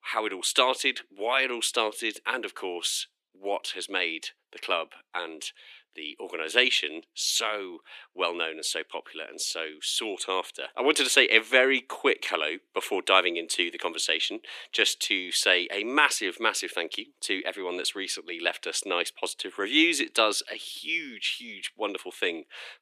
how it all started, why it all started, and of course what has made the club and the organisation so. Well, known and so popular and so sought after. I wanted to say a very quick hello before diving into the conversation, just to say a massive, massive thank you to everyone that's recently left us nice, positive reviews. It does a huge, huge, wonderful thing